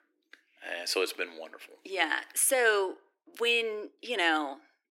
And so it's been wonderful. Yeah. So when, you know,